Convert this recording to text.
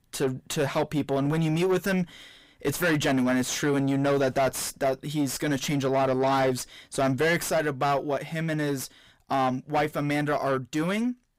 to to help people, and when you meet with him, it's very genuine. It's true, and you know that that's that he's going to change a lot of lives. So I'm very excited about what him and his um, wife Amanda are doing,